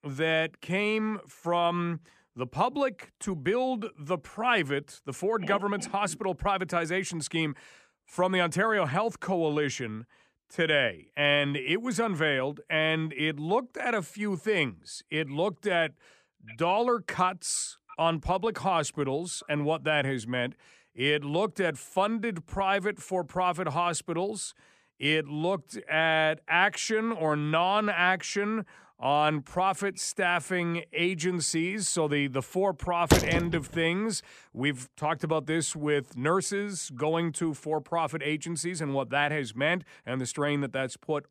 that came from. The public to build the private, the Ford government's hospital privatization scheme, from the Ontario Health Coalition today. And it was unveiled and it looked at a few things. It looked at dollar cuts on public hospitals and what that has meant. It looked at funded private for profit hospitals. It looked at action or non action. On profit staffing agencies, so the, the for profit end of things. We've talked about this with nurses going to for profit agencies and what that has meant and the strain that that's put